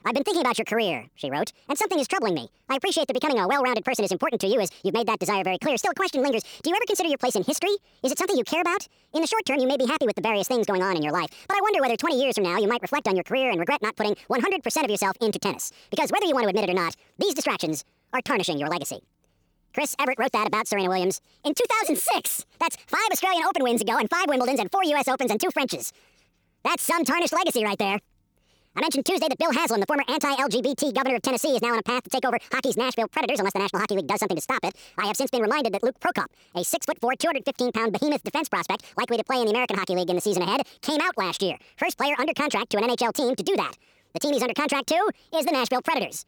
I've been thinking about your career, she wrote, and something is troubling me. I appreciate that becoming a well rounded person is important to you as you've made that desire very clear. Still, a question lingers Do you ever consider your place in history? Is it something you care about? In the short term, you may be happy with the various things going on in your life, but I wonder whether 20 years from now you might reflect on your career and regret not putting 100% of yourself into tennis. Because whether you want to admit it or not, these distractions are tarnishing your legacy. Chris Everett wrote that about Serena Williams in 2006. That's five Australian Open wins ago, and five Wimbledons, and four U.S. Opens, and two Frenches. That's some tarnished legacy right there. I mentioned Tuesday that Bill Haslam, the former anti-LGBT governor of Tennessee, is now on a path to take over hockey's Nashville predators unless the National Hockey League does something to stop it. I have since been reminded that Luke Prokop, a 6 foot4 215pound behemoth defense prospect, likely to play in the American Hockey League in the season ahead, came out last year. First player under contract to an NHL team to do that. The team he's under contract to is the Nashville Predators.